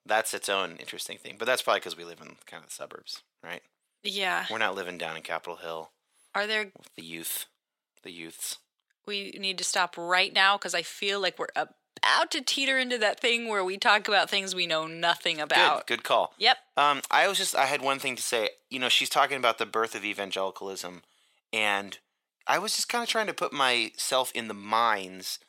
That's its own interesting thing. But that's probably because we live in kind of the suburbs, right? Yeah, we're not living down in Capitol Hill. Are there the youth? The youths. We need to stop right now because I feel like we're up out to teeter into that thing where we talk about things we know nothing about good, good call yep um, i was just i had one thing to say you know she's talking about the birth of evangelicalism and i was just kind of trying to put myself in the minds